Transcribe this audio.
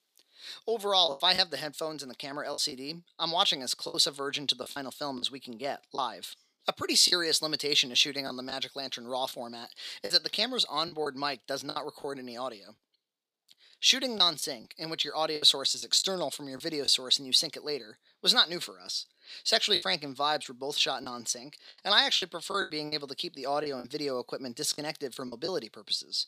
Overall, if I have the headphones and the camera LCD, I'm watching as close a version to the final film as we can get, live. A pretty serious limitation to shooting on the Magic Lantern Raw format is that the camera's onboard mic does not record any audio. Shooting non sync, in which your audio source is external from your video source and you sync it later, was not new for us. Sexually Frank and Vibes were both shot non sync, and I actually preferred being able to keep the audio and video equipment disconnected for mobility purposes.